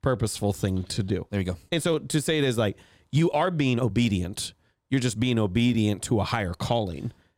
purposeful thing to do. There you go. And so to say it as like, you are being obedient. You're just being obedient to a higher calling.